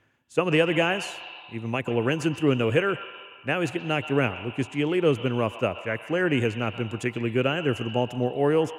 some of the other guys, even Michael Lorenzen, threw a no hitter. Now he's getting knocked around. Lucas Giolito's been roughed up. Jack Flaherty has not been particularly good either for the Baltimore Orioles.